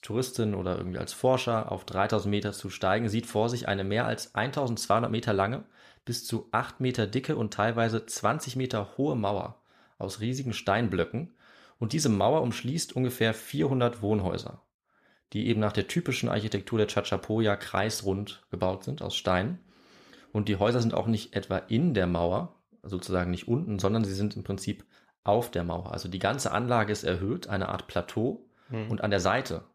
Touristin oder irgendwie als Forscher auf 3000 Meter zu steigen, sieht vor sich eine mehr als 1200 Meter lange bis zu 8 Meter dicke und teilweise 20 Meter hohe Mauer aus riesigen Steinblöcken. Und diese Mauer umschließt ungefähr 400 Wohnhäuser, die eben nach der typischen Architektur der Chachapoya kreisrund gebaut sind, aus Stein. Und die Häuser sind auch nicht etwa in der Mauer, sozusagen nicht unten, sondern sie sind im Prinzip auf der Mauer, also die ganze Anlage ist erhöht, eine Art Plateau, hm. und an der Seite,